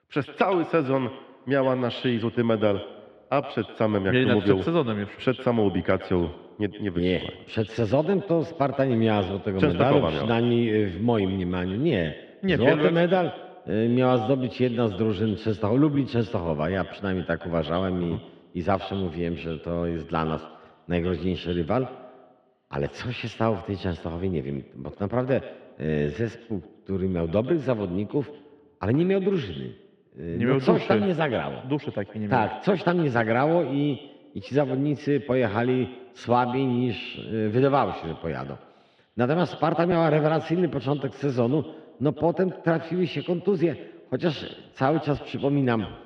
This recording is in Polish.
przez cały sezon miała na szyi złoty medal, a przed samym, jak Mieli to mówią, przed sezonem już. przed samoubikacją nie nie, nie. Przed sezonem to Sparta nie miała złotego Częstokowa medalu, miała. przynajmniej w moim mniemaniu nie. Złody Medal miała zdobyć jedna z drużyn Częstochowa, Lublin Częstochowa. Ja przynajmniej tak uważałem i, i zawsze mówiłem, że to jest dla nas najgroźniejszy rywal. Ale co się stało w tej Częstochowie, nie wiem. Bo to naprawdę e, zespół, który miał dobrych zawodników, ale nie miał drużyny. E, nie no miał coś duszy. tam nie zagrało. Duszy takie nie miało. Tak, coś tam nie zagrało i, i ci zawodnicy pojechali słabiej niż e, wydawało się, że pojadą natomiast Sparta miała rewelacyjny początek sezonu, no potem trafiły się kontuzje, chociaż cały czas przypominam,